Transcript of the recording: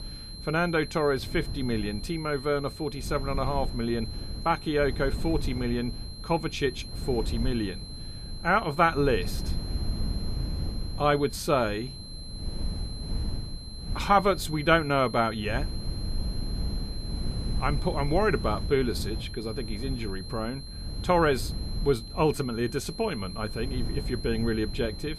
Fernando Torres, fifty million; Timo Werner, forty-seven and a half million; Bakayoko, forty million. Kovacic 40 million. Out of that list, I would say Havertz we don't know about yet. I'm pu- I'm worried about Bulisic because I think he's injury prone. Torres was ultimately a disappointment, I think, if, if you're being really